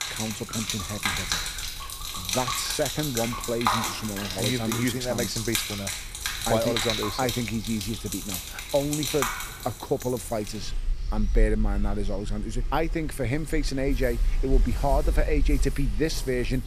counter punching heavy hitter. That second one plays into someone like and Alexander. You, you think that makes him beatable now? By I, think, I, I think he's easier to beat now. Only for a couple of fighters. And bear in mind that is always I think for him facing AJ, it will be harder for AJ to be this version